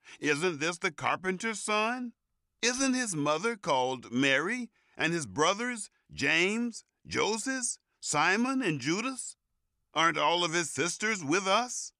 isn't this the carpenter's son. Isn't his mother called Mary, and his brothers James, Josephs, Simon, and Judas? Aren't all of his sisters with us?